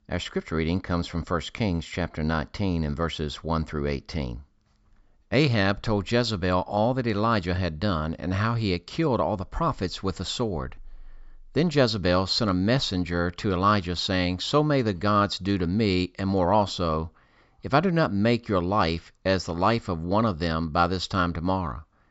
Our scripture reading comes from 1 Kings chapter 19 and verses 1 through 18. Ahab told Jezebel all that Elijah had done and how he had killed all the prophets with a sword. Then Jezebel sent a messenger to Elijah, saying, So may the gods do to me, and more also, if I do not make your life as the life of one of them by this time tomorrow.